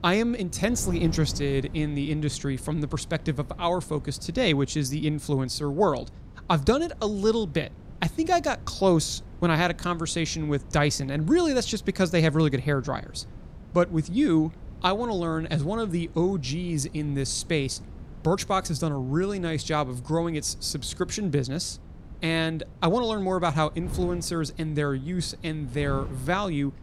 I am intensely interested in the industry from the perspective of our focus today, which is the influencer world. I've done it a little bit. I think I got close when I had a conversation with Dyson. And really, that's just because they have really good hair dryers. But with you, I want to learn as one of the OGs in this space. Birchbox has done a really nice job of growing its subscription business. And I want to learn more about how influencers and their use and their value